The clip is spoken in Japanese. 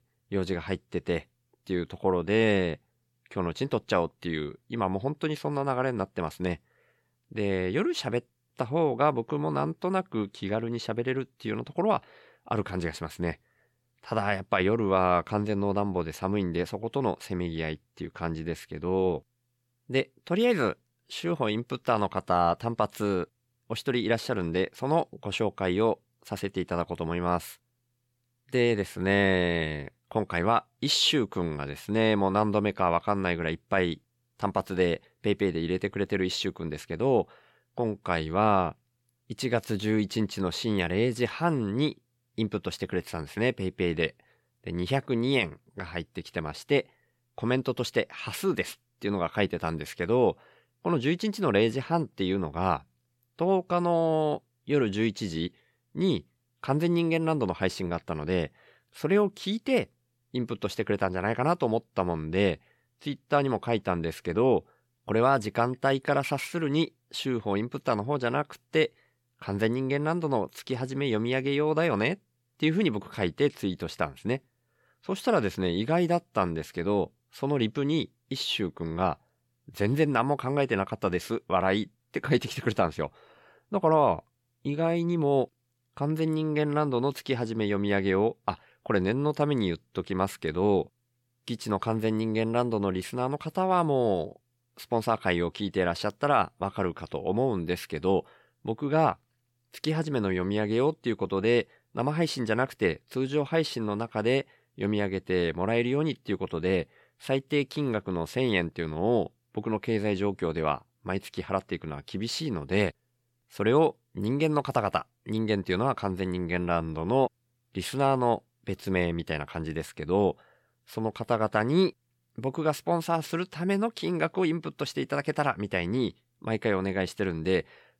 用事が入っててっていうところで今日のうちに撮っちゃおうっていう今もう本当にそんな流れになってますねで夜喋った方が僕もなんとなく気軽に喋れるっていうのところはある感じがしますねただやっぱり夜は完全の暖房で寒いんでそことのせめぎ合いっていう感じですけどでとりあえず週法インプッターの方単発お一人いらっしゃるんでそのご紹介をさせていただこうと思います。でですね、今回は一周くんがですね、もう何度目かわかんないぐらいいっぱい単発で PayPay ペイペイで入れてくれてる一周くんですけど、今回は1月11日の深夜0時半にインプットしてくれてたんですね、PayPay ペイペイで,で。202円が入ってきてまして、コメントとして波数ですっていうのが書いてたんですけど、この11日の0時半っていうのが10日の夜11時、に、完全人間ランドの配信があったので、それを聞いて、インプットしてくれたんじゃないかなと思ったもんで、ツイッターにも書いたんですけど、これは時間帯から察するに、集法インプッターの方じゃなくて、完全人間ランドの月始め読み上げ用だよねっていうふうに僕書いてツイートしたんですね。そしたらですね、意外だったんですけど、そのリプに、一周くんが、全然何も考えてなかったです。笑いって書いてきてくれたんですよ。だから、意外にも、完全人間ランドの月始め読み上げを、あ、これ念のために言っときますけど、ギチの完全人間ランドのリスナーの方はもう、スポンサー会を聞いていらっしゃったらわかるかと思うんですけど、僕が月始めの読み上げをっていうことで、生配信じゃなくて通常配信の中で読み上げてもらえるようにっていうことで、最低金額の1000円っていうのを僕の経済状況では毎月払っていくのは厳しいので、それを人間の方々。人間っていうのは完全人間ランドのリスナーの別名みたいな感じですけど、その方々に僕がスポンサーするための金額をインプットしていただけたらみたいに毎回お願いしてるんで